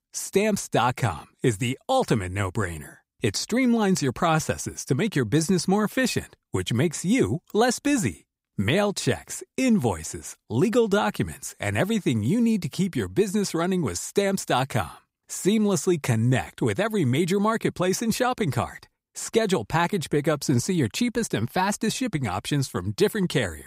stamps.com is the ultimate no brainer it streamlines your processes to make your business more efficient which makes you less busy Mail checks, invoices, legal documents, and everything you need to keep your business running with Stamps.com. Seamlessly connect with every major marketplace and shopping cart. Schedule package pickups and see your cheapest and fastest shipping options from different